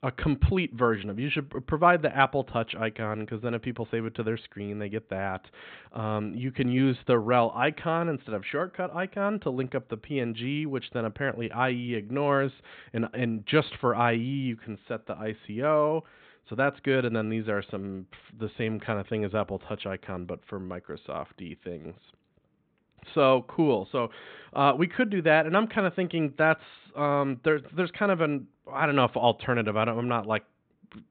a complete version of you should provide the apple touch icon because then if people save it to their screen they get that um, you can use the rel icon instead of shortcut icon to link up the png which then apparently ie ignores and and just for ie you can set the ico so that's good and then these are some the same kind of thing as apple touch icon but for microsoft e things so cool so uh, we could do that and i'm kind of thinking that's um there, there's kind of an I don't know if alternative. I don't, I'm not like